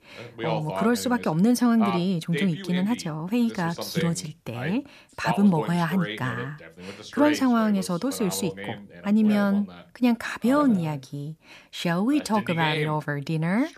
어, 뭐, 그럴 수밖에 없는 상황들이 종종 있기는 하죠. 회의가 길어질 때, 밥은 먹어야 하니까. 그런 상황에서도 쓸수 있고, 아니면 그냥 가벼운 이야기. Shall we talk about it over dinner?